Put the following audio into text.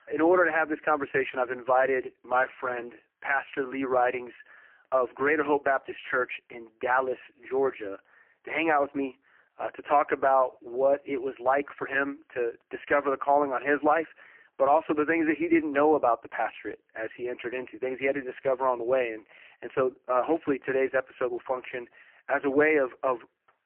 In order to have this conversation, I've invited my friend, Pastor Lee Ridings of Greater Hope Baptist Church in Dallas, Georgia, to hang out with me uh, to talk about what it was like for him to discover the calling on his life, but also the things that he didn't know about the pastorate as he entered into things he had to discover on the way. And, and so uh, hopefully today's episode will function as a way of, of